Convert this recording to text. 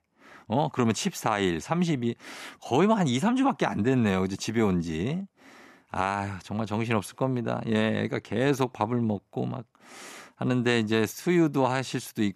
어 그러면 14일 32 거의 한 2, 3주밖에 안 됐네요. 이제 집에 온 지. 아, 정말 정신없을 겁니다. 예. 그러니까 계속 밥을 먹고 막 하는데 이제 수유도 하실 수도